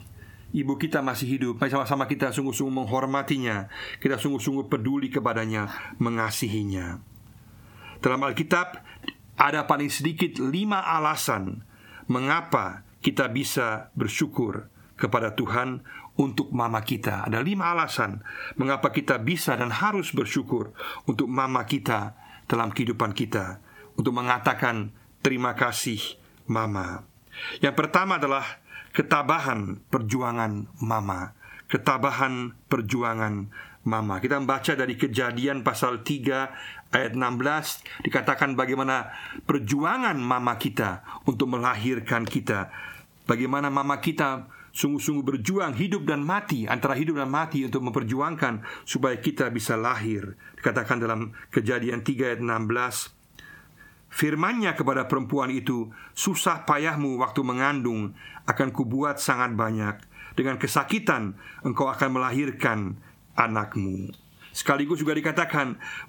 ibu kita masih hidup, mari sama-sama kita sungguh-sungguh menghormatinya, kita sungguh-sungguh peduli kepadanya, mengasihinya. Dalam Alkitab ada paling sedikit lima alasan mengapa kita bisa bersyukur kepada Tuhan untuk mama kita Ada lima alasan mengapa kita bisa dan harus bersyukur Untuk mama kita dalam kehidupan kita Untuk mengatakan terima kasih mama Yang pertama adalah ketabahan perjuangan mama Ketabahan perjuangan mama Kita membaca dari kejadian pasal 3 ayat 16 Dikatakan bagaimana perjuangan mama kita Untuk melahirkan kita Bagaimana mama kita Sungguh-sungguh berjuang hidup dan mati Antara hidup dan mati untuk memperjuangkan Supaya kita bisa lahir Dikatakan dalam kejadian 3 ayat 16 Firmannya kepada perempuan itu Susah payahmu waktu mengandung Akan kubuat sangat banyak Dengan kesakitan Engkau akan melahirkan anakmu Sekaligus juga dikatakan